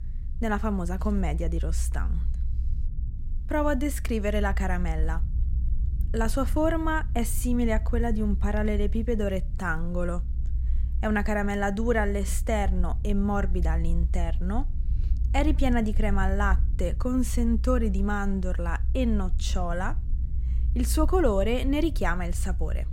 nella famosa commedia di Rostand. Provo a descrivere la caramella. La sua forma è simile a quella di un parallelepipedo rettangolo. È una caramella dura all'esterno e morbida all'interno. È ripiena di crema al latte con sentori di mandorla e nocciola. Il suo colore ne richiama il sapore.